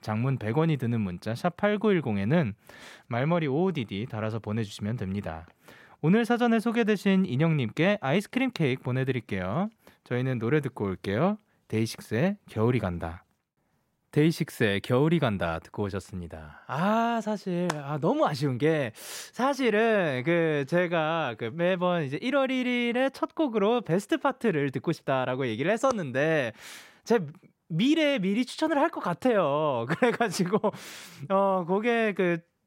장문 (100원이) 드는 문자 샵 (8910에는) 말머리 오오디디 달아서 보내주시면 됩니다 오늘 사전에 소개되신 인형님께 아이스크림 케이크 보내드릴게요 저희는 노래 듣고 올게요 데이식스의 겨울이 간다. 데이식스의 겨울이 간다 듣고 오셨습니다. 아, 사실, 아, 너무 아쉬운 게, 사실은, 그, 제가, 그, 매번, 이제, 1월 1일에 첫 곡으로 베스트 파트를 듣고 싶다라고 얘기를 했었는데, 제, 미래에 미리 추천을 할것 같아요. 그래가지고, 어, 곡에, 그,